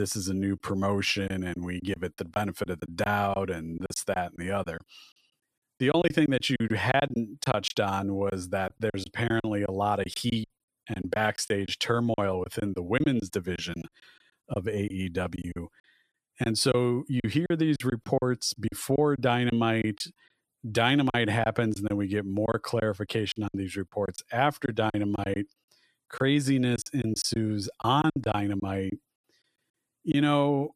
is a new promotion and we give it the benefit of the doubt and this that and the other the only thing that you hadn't touched on was that there's apparently a lot of heat and backstage turmoil within the women's division of aew and so you hear these reports before dynamite dynamite happens and then we get more clarification on these reports after dynamite craziness ensues on dynamite you know